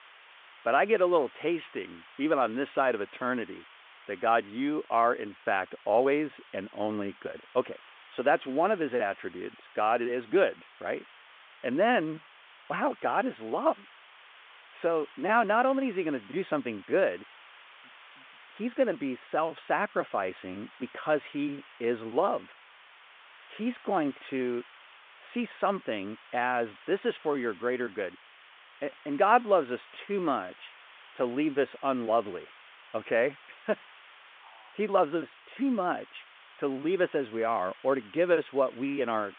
but I get a little tasting, even on this side of eternity, that God, you are in fact always and only good. Okay, so that's one of his attributes. God is good, right? And then, wow, God is love. So now, not only is he going to do something good, he's going to be self sacrificing because he is love. He's going to see something as this is for your greater good, and God loves us too much to leave us unlovely. Okay, He loves us too much to leave us as we are, or to give us what we, in our